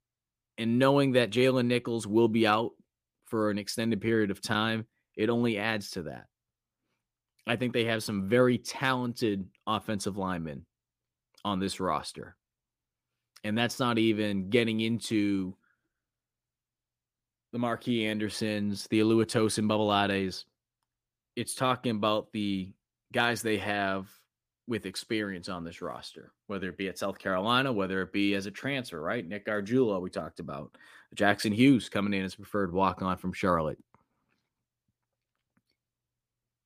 and knowing that jalen nichols will be out for an extended period of time it only adds to that i think they have some very talented offensive linemen on this roster and that's not even getting into the marquis andersons the eliotos and Lades. it's talking about the guys they have with experience on this roster whether it be at south carolina whether it be as a transfer right nick arjula we talked about jackson hughes coming in as preferred walk-on from charlotte